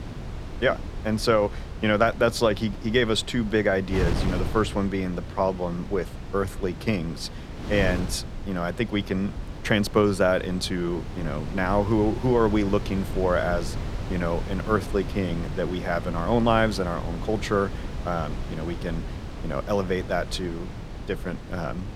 yeah and so, you know that that's like he, he gave us two big ideas. You know, the first one being the problem with earthly kings, and you know I think we can transpose that into you know now who who are we looking for as you know an earthly king that we have in our own lives and our own culture? Um, you know, we can you know elevate that to you know different um,